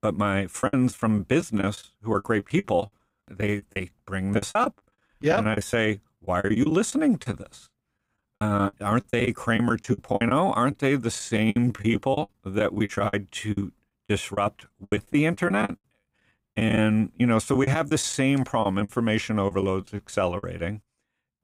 but my friends from business who are great people. They, they bring this up, yep. and I say, why are you listening to this? Uh, aren't they Kramer two Aren't they the same people that we tried to disrupt with the internet? And you know, so we have the same problem: information overload's accelerating,